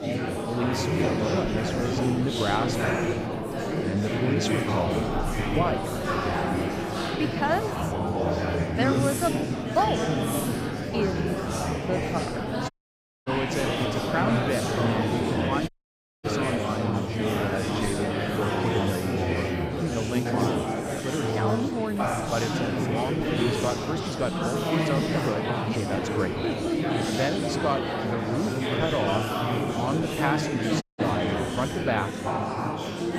police vehicle, and this was in Nebraska. And the police were called why, Kyla? Because there was a bull in the car. So it's a it's a Crown Vic, and mm. you can find this online. And I'm sure uh, Jay will will put in the the uh, nice link people. on our. Twitter. account. steer. But it's a long. He's got first. He's got bullhorns out on the hood. Okay, yeah, that's great. but then he's got the roof cut off on the passenger side, front to back.